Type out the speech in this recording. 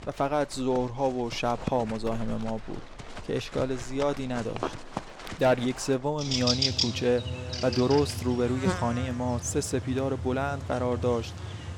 و فقط ظهرها و شبها مزاحم ما بود که اشکال زیادی نداشت. در یک سوم میانی کوچه و درست روبروی خانه ما سه سپیدار بلند قرار داشت